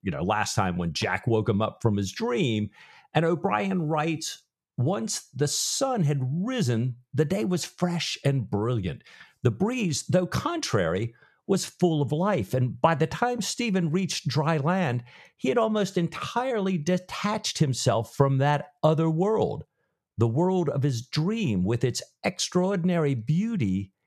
you know, last time when Jack woke him up from his dream and O'Brien writes once the sun had risen, the day was fresh and brilliant. The breeze, though contrary, was full of life and By the time Stephen reached dry land, he had almost entirely detached himself from that other world- the world of his dream, with its extraordinary beauty